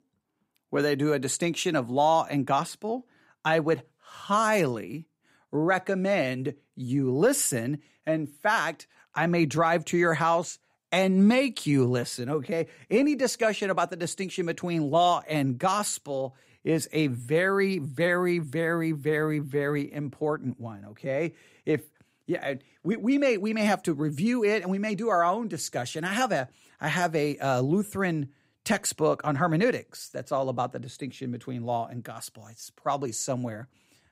where they do a distinction of law and gospel, I would highly recommend you listen. In fact, I may drive to your house and make you listen okay any discussion about the distinction between law and gospel is a very very very very very important one okay if yeah we, we may we may have to review it and we may do our own discussion i have a i have a uh, lutheran textbook on hermeneutics that's all about the distinction between law and gospel it's probably somewhere